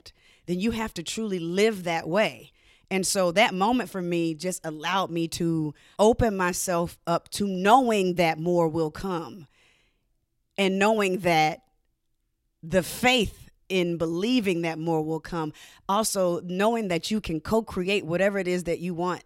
then you have to truly live that way. And so that moment for me just allowed me to open myself up to knowing that more will come and knowing that the faith. In believing that more will come. Also, knowing that you can co create whatever it is that you want